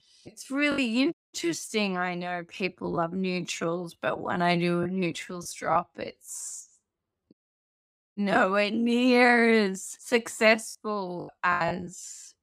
it's really interesting. I know people love neutrals, but when I do a neutrals drop, it's nowhere near as successful as